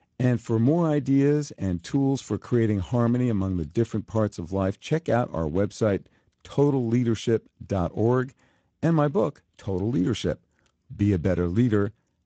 And for more ideas and tools for creating harmony among the different parts of life, check out our website totalleadership.org and my book Total Leadership: Be a Better Leader,